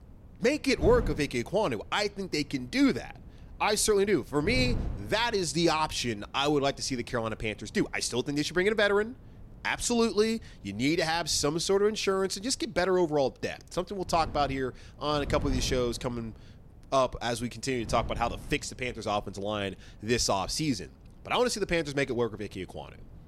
Make it work of AK Kwanu. I think they can do that. I certainly do. For me, that is the option I would like to see the Carolina Panthers do. I still think they should bring in a veteran. Absolutely. You need to have some sort of insurance and just get better overall depth. Something we'll talk about here on a couple of these shows coming up as we continue to talk about how to fix the Panthers offensive line this offseason. But I want to see the Panthers make it work with Ikea Quantu.